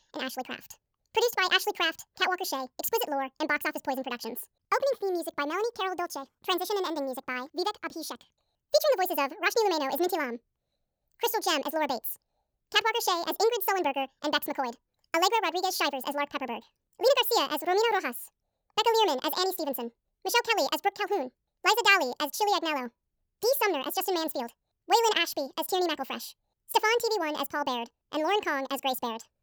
and Ashley Kraft. Produced by Ashley Kraft, Kat Walker Shea, Exquisite Lore, and Box Office Poison Productions. Opening theme music by Melanie Carol Dolce. Transition and ending music by Vivek Abhishek, featuring the voices of Rashni Lumeno as Minty Lam, Crystal Gem as Laura Bates. Catwalker Shea as Ingrid Sullenberger and Bex McCoyd. Allegra Rodriguez Shivers as Lark Pepperberg. Lena Garcia as Romina Rojas. Becca Learman as Annie Stevenson. Michelle Kelly as Brooke Calhoun. Liza Daly as Chili Agnello. Dee Sumner as Justin Mansfield. Waylon Ashby as Tierney McElfresh. Stefan TV1 as Paul Baird. And Lauren Kong as Grace Baird.